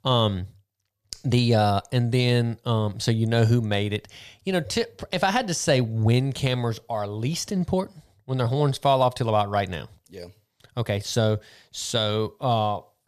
um the uh and then um so you know who made it you know tip if i had to say when cameras are least important when their horns fall off till about right now yeah okay so so uh